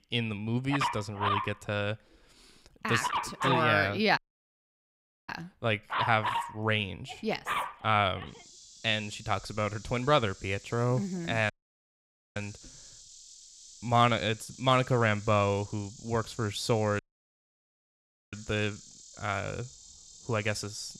in the movies, doesn't really get to act dis- to, or yeah, yeah, like have range. Yes. Um, and she talks about her twin brother Pietro mm-hmm. and Mona. It's Monica Rambeau who works for Sword. The uh, who I guess is